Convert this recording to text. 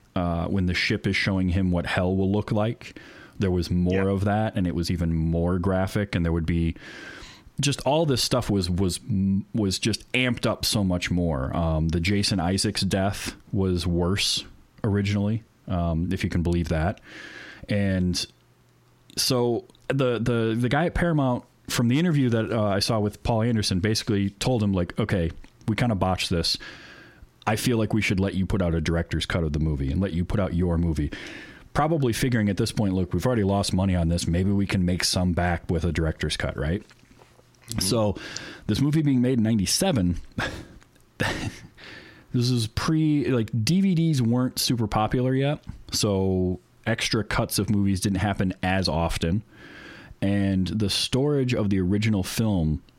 when the ship is showing him what hell will look like there was more yeah. of that and it was even more graphic and there would be just all this stuff was was was just amped up so much more um the Jason Isaacs death was worse originally um if you can believe that and so the the the guy at Paramount from the interview that uh, I saw with Paul Anderson basically told him like okay we kind of botched this I feel like we should let you put out a director's cut of the movie and let you put out your movie. Probably figuring at this point, look, we've already lost money on this. Maybe we can make some back with a director's cut, right? Mm-hmm. So, this movie being made in '97, this is pre. Like, DVDs weren't super popular yet. So, extra cuts of movies didn't happen as often. And the storage of the original film